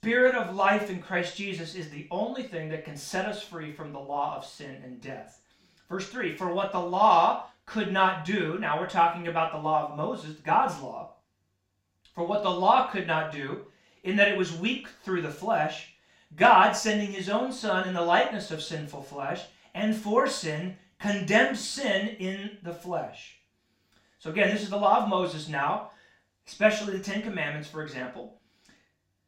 of life in Christ Jesus is the only thing that can set us free from the law of sin and death. Verse 3 For what the law could not do, now we're talking about the law of Moses, God's law. For what the law could not do, in that it was weak through the flesh, God sending his own son in the likeness of sinful flesh and for sin condemned sin in the flesh. So, again, this is the law of Moses now, especially the Ten Commandments, for example.